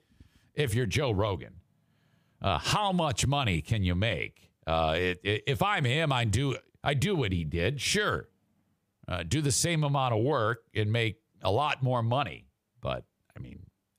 if you're Joe Rogan, uh, how much money can you make? Uh, if, if I'm him, I do, I do what he did. Sure. Uh, do the same amount of work and make a lot more money. But I mean,